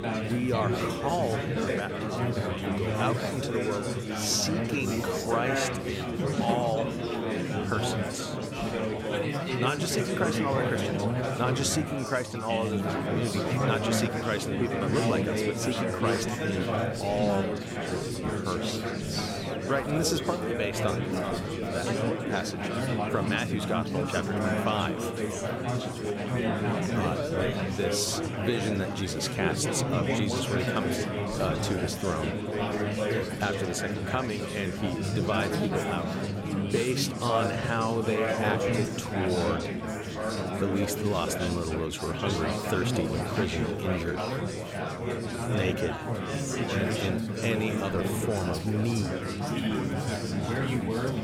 we are called in our baptism then to go out into the world seeking Christ in all persons. Not just seeking Christ in all our Christians, not just seeking Christ in all others in our community, not just seeking Christ in the people that look like us, but seeking Christ in all persons. Right? And this is partly based on, on that passage from Matthew's Gospel in chapter 25. Uh, the, this vision that jesus casts of jesus when he comes uh, to his throne after the second coming and he divides people out based on how they acted toward the least, of the lost and little, those who are hungry, thirsty, imprisoned, injured, naked, and in any other form of need.